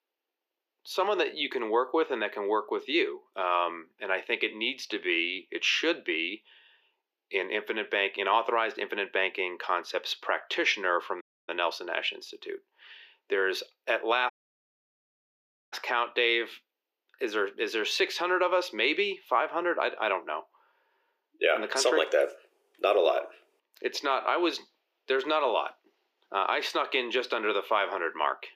someone that you can work with and that can work with you um, and I think it needs to be it should be an infinite bank in authorized infinite banking concepts practitioner from the Nelson Nash Institute there's at last count Dave is there is there 600 of us maybe 500 i don't know yeah in the country? something like that not a lot it's not i was there's not a lot uh, i snuck in just under the 500 mark